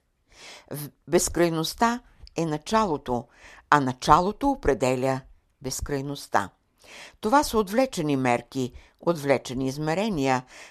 В безкрайността е началото, а началото определя безкрайността. Това са отвлечени мерки, отвлечени